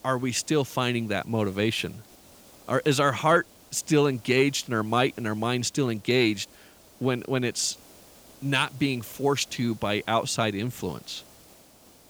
are we still finding that motivation are is our heart still engaged and our might and our mind still engaged when when it's not being forced to by outside influence.